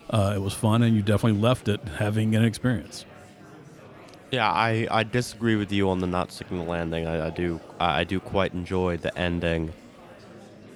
Uh, it was fun, and you definitely left it having an experience. Yeah, I I disagree with you on the not sticking the landing. I, I do I do quite enjoy the ending.